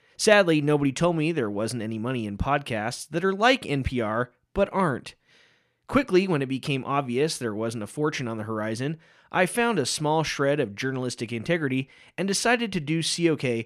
Sadly, nobody told me there wasn't any money in podcasts that are like NPR but aren't. Quickly, when it became obvious there wasn't a fortune on the horizon, I found a small shred of journalistic integrity and decided to do C O K